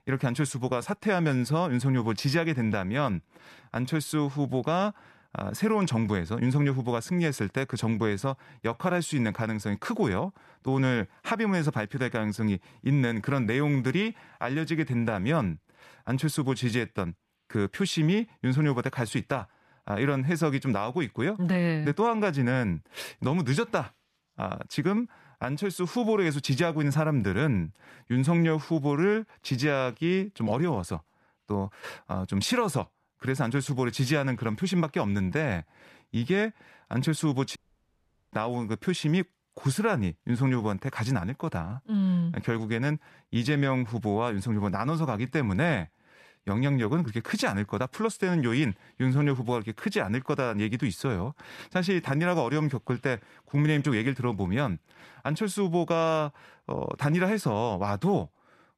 이렇게 안철수 후보가 사퇴하면서 윤석열 후보 지지하게 된다면 안철수 후보가 새로운 정부에서 윤석열 후보가 승리했을 때그 정부에서 역할할수 있는 가능성이 크고요. 또 오늘 합의문에서 발표될 가능성이 있는 그런 내용들이 알려지게 된다면 안철수 후보 지지했던 그 표심이 윤석열 후보한테 갈수 있다. 이런 해석이 좀 나오고 있고요. 네. 근데 또한 가지는 너무 늦었다. 아 지금 안철수 후보를 계속 지지하고 있는 사람들은 윤석열 후보를 지지하기 좀 어려워서 또좀 싫어서 그래서 안철수 후보를 지지하는 그런 표심밖에 없는데 이게 안철수 후보 지지율 나온 그 표심이 고스란히 윤석열 후보한테 가진 않을 거다. 음. 결국에는 이재명 후보와 윤석열 후보 나눠서 가기 때문에 영향력은 그렇게 크지 않을 거다. 플러스 되는 요인 윤석열 후보가 그렇게 크지 않을 거다. 라는 얘기도 있어요. 사실 단일화가 어려움 겪을 때 국민의힘 쪽 얘기를 들어보면 안철수 후보가 단일화 해서 와도